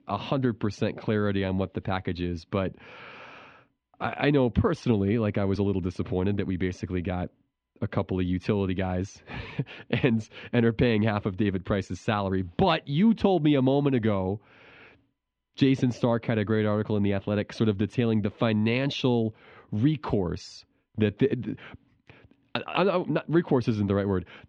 hundred percent clarity on what the package is. But I, I know personally, like I was a little disappointed that we basically got a couple of utility guys, and and are paying half of David Price's salary. But you told me a moment ago, Jason Stark had a great article in the Athletic, sort of detailing the financial recourse that. the, the I, I, not, recourse isn't the right word.